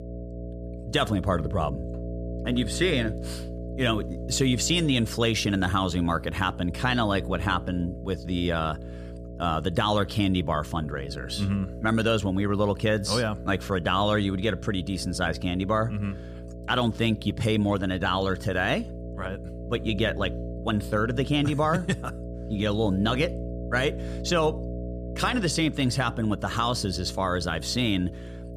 Definitely part of the problem. And you've seen, you know, so you've seen the inflation in the housing market happen kind of like what happened with the uh uh, the dollar candy bar fundraisers. Mm-hmm. Remember those when we were little kids? Oh, yeah. Like for a dollar, you would get a pretty decent sized candy bar. Mm-hmm. I don't think you pay more than a dollar today. Right. But you get like one third of the candy bar. yeah. You get a little nugget. Right. So kind of the same things happen with the houses as far as I've seen.